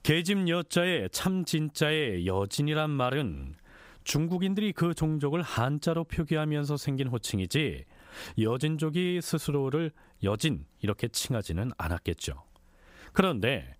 개집 여자에 참 진짜의 여진이란 말은 중국인들이 그 종족을 한자로 표기하면서 생긴 호칭이지 여진족이 스스로를 여진 이렇게 칭하지는 않았겠죠. 그런데